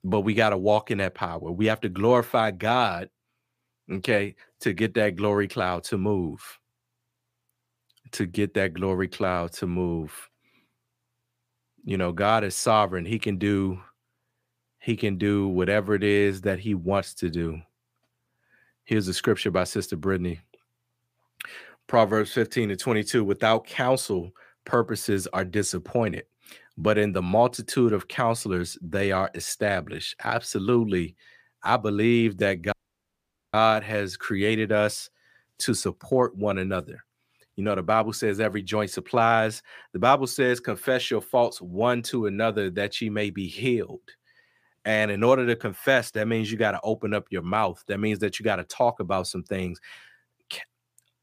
but we got to walk in that power we have to glorify god okay to get that glory cloud to move to get that glory cloud to move you know god is sovereign he can do he can do whatever it is that he wants to do Here's a scripture by Sister Brittany. Proverbs 15 to 22. Without counsel, purposes are disappointed, but in the multitude of counselors, they are established. Absolutely. I believe that God has created us to support one another. You know, the Bible says, every joint supplies. The Bible says, confess your faults one to another that ye may be healed and in order to confess that means you got to open up your mouth that means that you got to talk about some things